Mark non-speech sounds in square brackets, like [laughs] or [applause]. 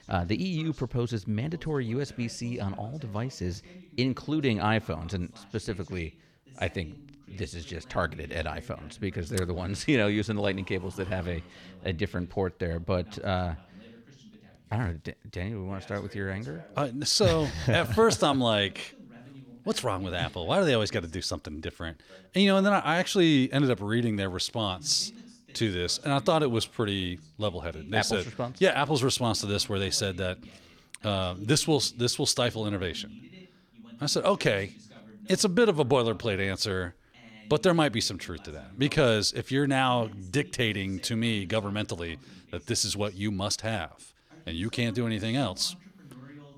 the eu proposes mandatory usb-c on all devices including iphones and specifically i think this is just targeted at iPhones because they're the ones, you know, using the Lightning cables that have a, a different port there. But uh, I don't know, Daniel. Do we want to start with your anger. Uh, so at [laughs] first I'm like, what's wrong with Apple? Why do they always got to do something different? And you know, and then I actually ended up reading their response to this, and I thought it was pretty level-headed. They Apple's said, response? Yeah, Apple's response to this, where they said that uh, this will this will stifle innovation. I said, okay, it's a bit of a boilerplate answer. But there might be some truth to that because if you're now dictating to me governmentally that this is what you must have and you can't do anything else,